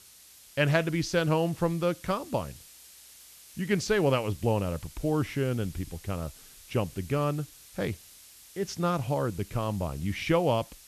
and had to be sent home from the combine. You can say, well, that was blown out of proportion and people kind of jumped the gun. Hey, it's not hard, the combine. You show up.